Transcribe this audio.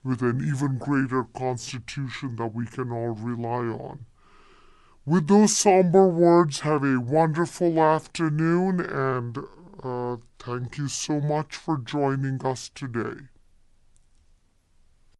with an even greater constitution that we can all rely on. With those somber words, have a wonderful afternoon and uh, thank you so much for joining us today.